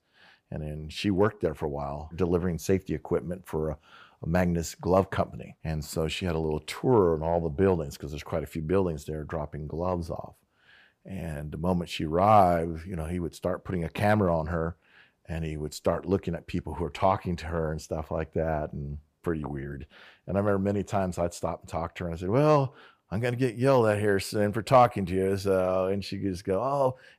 And then she worked there for a while, delivering safety equipment for a, a Magnus glove company. And so she had a little tour in all the buildings, because there's quite a few buildings there dropping gloves off. And the moment she arrived, you know, he would start putting a camera on her and he would start looking at people who are talking to her and stuff like that, and pretty weird. And I remember many times I'd stop and talk to her and I said, Well, I'm gonna get yelled at here, soon for talking to you. So, and she just go, oh,